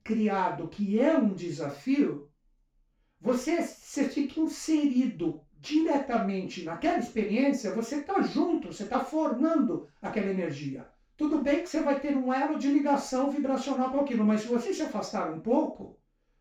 criado, que é um desafio, você, você fica inserido diretamente naquela experiência, você está junto, você está formando aquela energia. Tudo bem que você vai ter um elo de ligação vibracional com aquilo, mas se você se afastar um pouco,